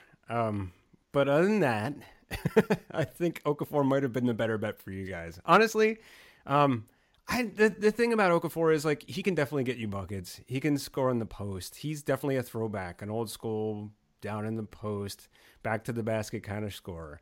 Um, but other than that, I think Okafor might've been the better bet for you guys. Honestly, um, I, the, the thing about Okafor is, like, he can definitely get you buckets. He can score on the post. He's definitely a throwback, an old school down in the post, back to the basket kind of